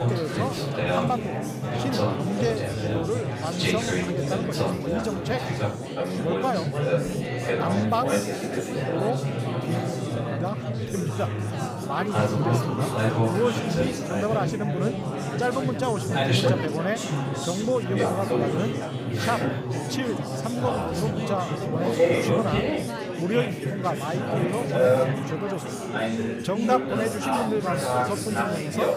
한반도 신경제지도를 완성하겠다는 것이었습니다. 이 정책 뭘까요? 남방으로 뒤가 됩니다. 많이 힌트 드렸습니다. 무엇인지 정답을 아시는 분은 짧은 문자 50원 긴 문자 100원에 정보 이용료가 부과되는 샵 9730번으로 문자 보내주시거나 무료인 콩과 마이케이로 보내주셔도 좋습니다. 정답 보내주신 분들 가운데 다섯 분 선정해서